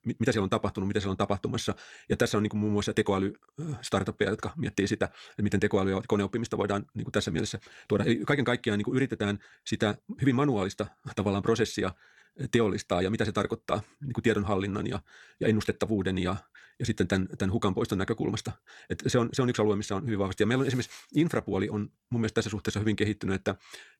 mitä siellä on tapahtunut, mitä siellä on tapahtumassa. ja Tässä on niin kuin, muun muassa tekoäly jotka miettii sitä, että miten tekoäly ja koneoppimista voidaan niin kuin, tässä mielessä tuoda. Eli kaiken kaikkiaan niin kuin, yritetään sitä hyvin manuaalista tavallaan, prosessia teollistaa ja mitä se tarkoittaa. Niin tiedonhallinnan ja, ja ennustettavuuden ja, ja sitten tämän, tän hukan poiston näkökulmasta. Se on, se, on, yksi alue, missä on hyvin vahvasti. Ja meillä on esimerkiksi infrapuoli on mun mielestä tässä suhteessa hyvin kehittynyt, että